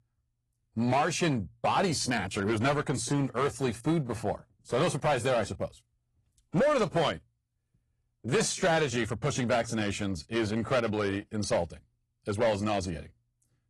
Martian body snatcher who's never consumed earthly food before. So, no surprise there, I suppose. More to the point, this strategy for pushing vaccinations is incredibly insulting as well as nauseating.